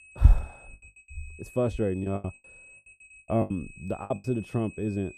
uh, it's frustrating y'all um, the opposite of trump isn't